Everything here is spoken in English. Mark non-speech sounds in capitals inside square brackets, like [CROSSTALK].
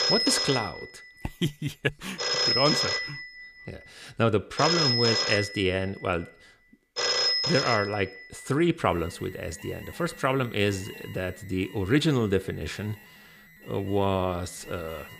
what is cloud [LAUGHS] yeah, good answer yeah now the problem with sdn well there are like three problems with sdn the first problem is that the original definition was uh,